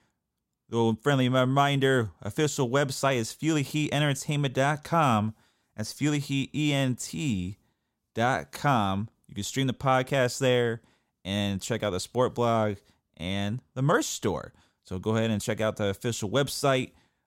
a little friendly reminder, official website is FeelyHeatEntertainment.com. That's T.com. You can stream the podcast there and check out the sport blog and the merch store. So go ahead and check out the official website